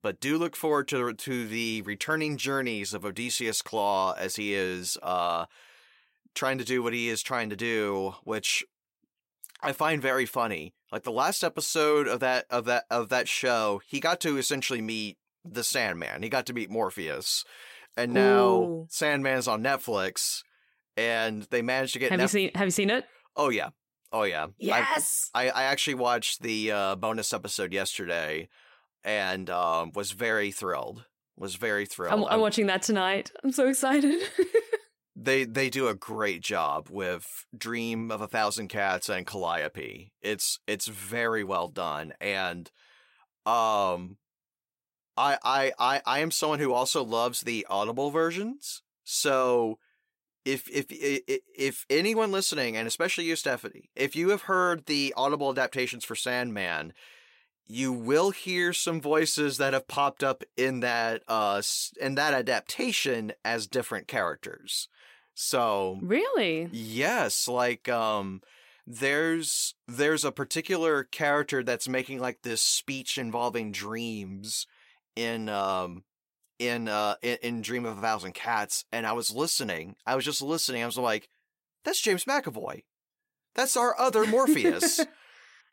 but do look forward to to the returning journeys of odysseus claw as he is uh trying to do what he is trying to do which i find very funny like the last episode of that of that of that show he got to essentially meet the sandman he got to meet morpheus and now sandman is on netflix and they managed to get have, netflix- you seen, have you seen it oh yeah oh yeah yes I, I i actually watched the uh bonus episode yesterday and um was very thrilled was very thrilled i'm, I'm, I'm- watching that tonight i'm so excited They, they do a great job with Dream of a Thousand cats and Calliope. it's it's very well done and um I I, I, I am someone who also loves the audible versions. so if, if if if anyone listening and especially you Stephanie, if you have heard the audible adaptations for Sandman, you will hear some voices that have popped up in that uh, in that adaptation as different characters. So, really? Yes, like um there's there's a particular character that's making like this speech involving dreams in um in uh in, in Dream of a Thousand Cats and I was listening. I was just listening. I was like, that's James Mcavoy. That's our other Morpheus.